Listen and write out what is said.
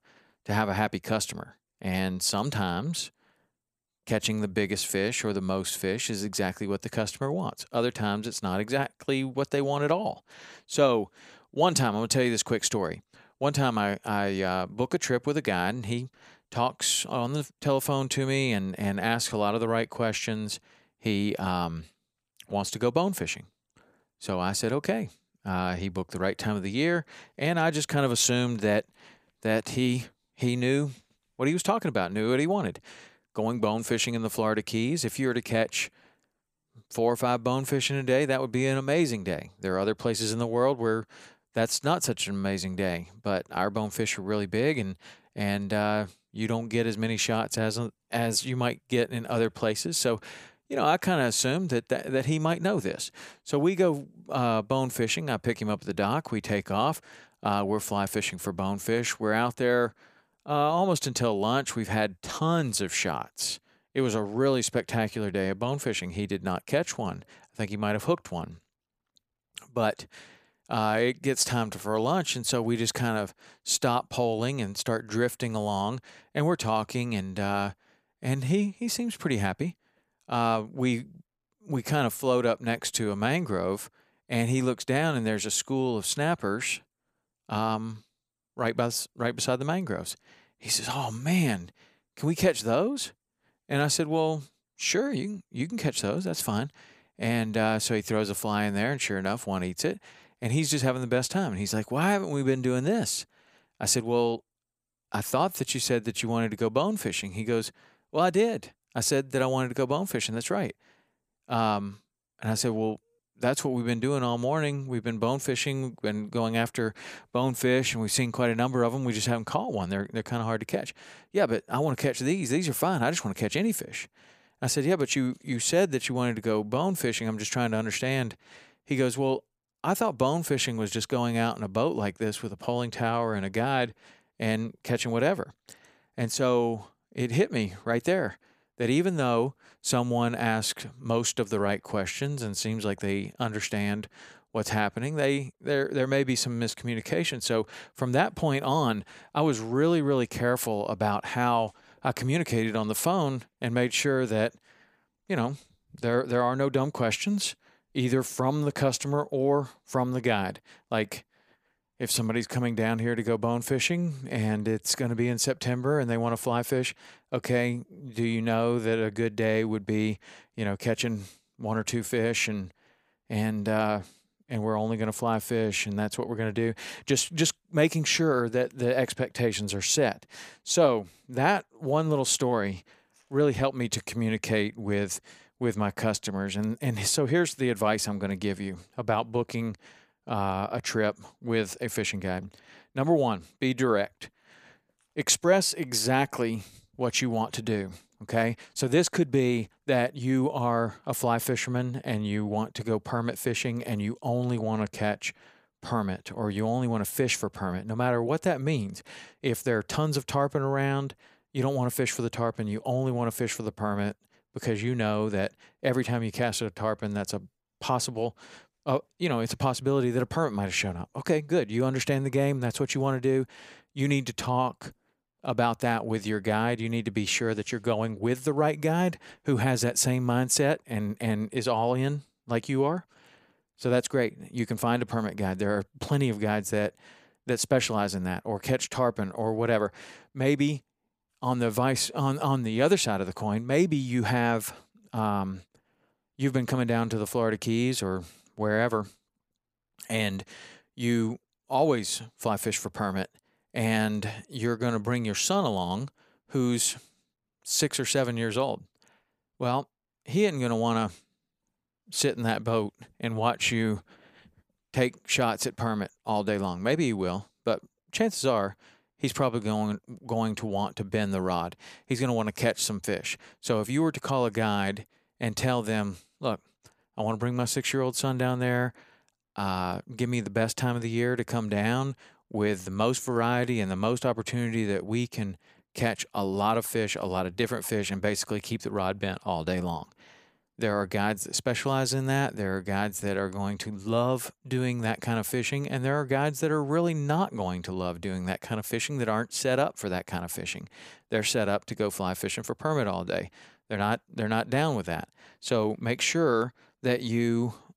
to have a happy customer. And sometimes catching the biggest fish or the most fish is exactly what the customer wants. Other times, it's not exactly what they want at all. So, one time, I'm gonna tell you this quick story. One time, I, I uh, book a trip with a guy, and he talks on the telephone to me and, and asks a lot of the right questions. He um, wants to go bone fishing. So, I said, okay. Uh, he booked the right time of the year, and I just kind of assumed that, that he, he knew. What he was talking about, knew what he wanted. Going bone fishing in the Florida Keys—if you were to catch four or five bonefish in a day, that would be an amazing day. There are other places in the world where that's not such an amazing day, but our bonefish are really big, and and uh, you don't get as many shots as as you might get in other places. So, you know, I kind of assumed that that that he might know this. So we go uh, bone fishing. I pick him up at the dock. We take off. Uh, We're fly fishing for bonefish. We're out there. Uh, almost until lunch, we've had tons of shots. It was a really spectacular day of bone fishing. He did not catch one. I think he might have hooked one, but uh, it gets time to, for lunch, and so we just kind of stop polling and start drifting along, and we're talking, and uh, and he he seems pretty happy. Uh, we we kind of float up next to a mangrove, and he looks down, and there's a school of snappers. Um, right by, right beside the mangroves. He says, oh man, can we catch those? And I said, well, sure. You, you can catch those. That's fine. And, uh, so he throws a fly in there and sure enough, one eats it and he's just having the best time. And he's like, why haven't we been doing this? I said, well, I thought that you said that you wanted to go bone fishing. He goes, well, I did. I said that I wanted to go bone fishing. That's right. Um, and I said, well, that's what we've been doing all morning. We've been bone fishing and going after bone fish and we've seen quite a number of them. We just haven't caught one. They're they're kind of hard to catch. Yeah, but I want to catch these. These are fine. I just want to catch any fish. I said, "Yeah, but you you said that you wanted to go bone fishing. I'm just trying to understand." He goes, "Well, I thought bone fishing was just going out in a boat like this with a polling tower and a guide and catching whatever." And so it hit me right there that even though someone asked most of the right questions and seems like they understand what's happening they, there there may be some miscommunication so from that point on i was really really careful about how i communicated on the phone and made sure that you know there there are no dumb questions either from the customer or from the guide like if somebody's coming down here to go bone fishing and it's going to be in September and they want to fly fish okay do you know that a good day would be you know catching one or two fish and and uh and we're only going to fly fish and that's what we're going to do just just making sure that the expectations are set so that one little story really helped me to communicate with with my customers and and so here's the advice I'm going to give you about booking uh, a trip with a fishing guide. Number one, be direct. Express exactly what you want to do. Okay, so this could be that you are a fly fisherman and you want to go permit fishing and you only want to catch permit or you only want to fish for permit. No matter what that means, if there are tons of tarpon around, you don't want to fish for the tarpon. You only want to fish for the permit because you know that every time you cast a tarpon, that's a possible. Oh, you know, it's a possibility that a permit might have shown up. Okay, good. You understand the game. That's what you want to do. You need to talk about that with your guide. You need to be sure that you're going with the right guide who has that same mindset and, and is all in like you are. So that's great. You can find a permit guide. There are plenty of guides that that specialize in that or catch tarpon or whatever. Maybe on the vice on, on the other side of the coin, maybe you have um you've been coming down to the Florida Keys or wherever and you always fly fish for permit and you're gonna bring your son along who's six or seven years old. Well, he isn't gonna to wanna to sit in that boat and watch you take shots at permit all day long. Maybe he will, but chances are he's probably going going to want to bend the rod. He's gonna to wanna to catch some fish. So if you were to call a guide and tell them, look, I want to bring my six-year-old son down there. Uh, give me the best time of the year to come down with the most variety and the most opportunity that we can catch a lot of fish, a lot of different fish, and basically keep the rod bent all day long. There are guides that specialize in that. There are guides that are going to love doing that kind of fishing, and there are guides that are really not going to love doing that kind of fishing. That aren't set up for that kind of fishing. They're set up to go fly fishing for permit all day. They're not. They're not down with that. So make sure. That you